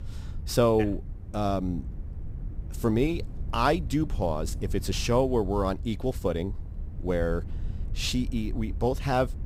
so yeah. um, for me i do pause if it's a show where we're on equal footing where she we both have